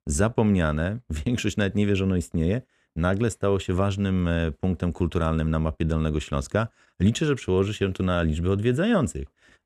zapomniane. Większość nawet nie wie, że ono istnieje, nagle stało się ważnym punktem kulturalnym na mapie Dolnego Śląska. Liczę, że przełoży się to na liczbę odwiedzających.